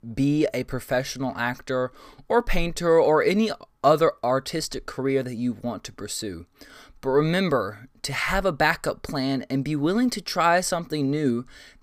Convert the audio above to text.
be a professional actor or painter or any other artistic career that you want to pursue. But remember to have a backup plan and be willing to try something new